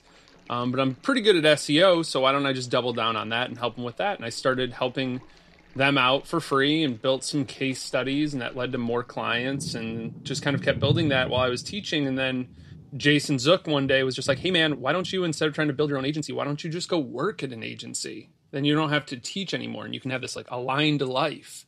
but I'm pretty good at SEO. So why don't I just double down on that and help them with that? And I started helping. Them out for free and built some case studies, and that led to more clients and just kind of kept building that while I was teaching. And then Jason Zook one day was just like, Hey man, why don't you, instead of trying to build your own agency, why don't you just go work at an agency? Then you don't have to teach anymore and you can have this like aligned life.